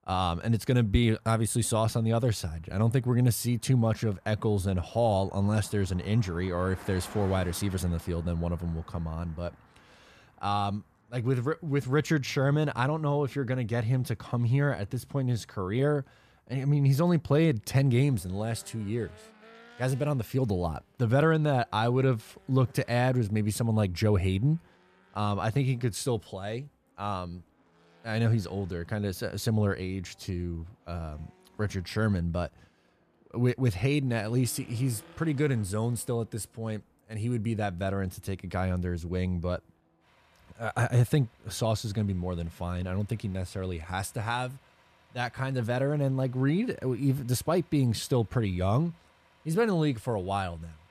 and it's going to be obviously sauce on the other side i don't think we're going to see too much of eccles and hall unless there's an injury or if there's four wide receivers in the field then one of them will come on but um, like with, with Richard Sherman, I don't know if you're going to get him to come here at this point in his career. I mean, he's only played 10 games in the last two years, he hasn't been on the field a lot. The veteran that I would have looked to add was maybe someone like Joe Hayden. Um, I think he could still play. Um, I know he's older, kind of a similar age to um, Richard Sherman, but with, with Hayden, at least he, he's pretty good in zone still at this point, and he would be that veteran to take a guy under his wing. But. I think Sauce is going to be more than fine. I don't think he necessarily has to have that kind of veteran and like Reed, even despite being still pretty young. He's been in the league for a while now,